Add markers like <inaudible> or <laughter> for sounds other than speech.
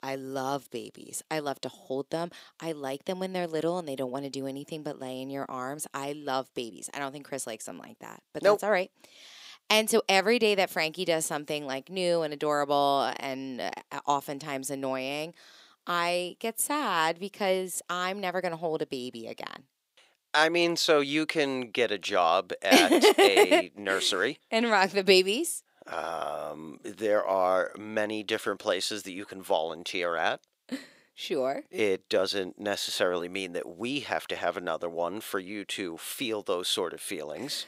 I love babies. I love to hold them. I like them when they're little and they don't want to do anything but lay in your arms. I love babies. I don't think Chris likes them like that, but nope. that's all right. And so every day that Frankie does something like new and adorable and oftentimes annoying, I get sad because I'm never going to hold a baby again. I mean, so you can get a job at <laughs> a nursery and rock the babies. Um, there are many different places that you can volunteer at. Sure, it doesn't necessarily mean that we have to have another one for you to feel those sort of feelings.